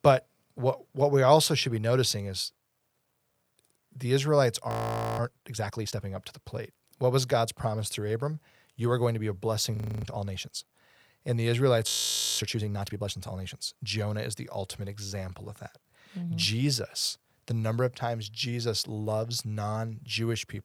But what what we also should be noticing is the Israelites aren't exactly stepping up to the plate. What was God's promise through Abram? You are going to be a blessing to all nations, and the Israelites are choosing not to be a blessing to all nations. Jonah is the ultimate example of that. Mm-hmm. Jesus. The number of times Jesus loves non Jewish